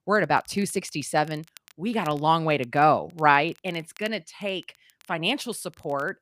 We're at about 267. We got a long way to go, right? And it's going to take Financial support